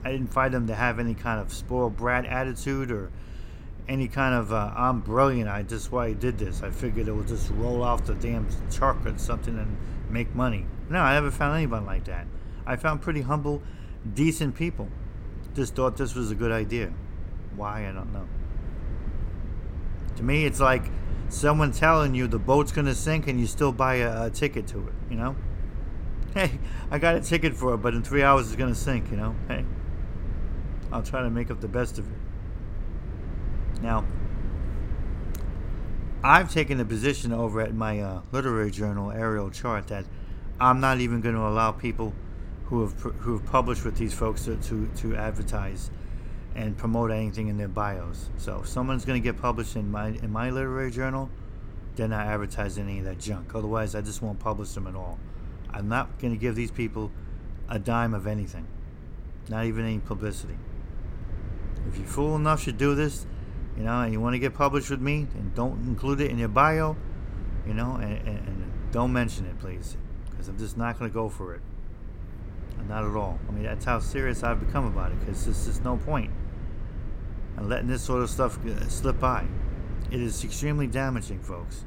I didn't find them to have any kind of spoiled brat attitude or any kind of uh, I'm brilliant. I just why I did this. I figured it would just roll off the damn truck or something and make money. No, I never found anyone like that. I found pretty humble, decent people. Just thought this was a good idea. Why I don't know. To me, it's like someone telling you the boat's going to sink, and you still buy a, a ticket to it. You know, hey, I got a ticket for it, but in three hours it's going to sink. You know, hey, I'll try to make up the best of it. Now, I've taken a position over at my uh, literary journal, Aerial Chart, that I'm not even going to allow people who have pr- who have published with these folks to to, to advertise. And promote anything in their bios. So if someone's going to get published in my in my literary journal, they're not advertising any of that junk. Otherwise, I just won't publish them at all. I'm not going to give these people a dime of anything, not even any publicity. If you fool enough to do this, you know, and you want to get published with me, then don't include it in your bio, you know, and and, and don't mention it, please, because I'm just not going to go for it. Uh, not at all I mean that's how serious I've become about it because it's just no point point and letting this sort of stuff uh, slip by it is extremely damaging folks